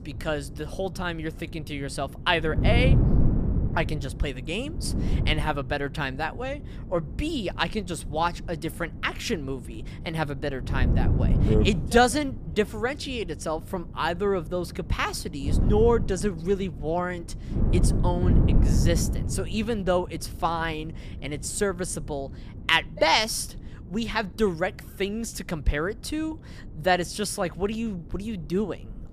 because the whole time you're thinking to yourself, either a I can just play the games and have a better time that way or B, I can just watch a different action movie and have a better time that way. Sure. It doesn't differentiate itself from either of those capacities nor does it really warrant its own existence. So even though it's fine and it's serviceable at best, we have direct things to compare it to that it's just like what are you what are you doing?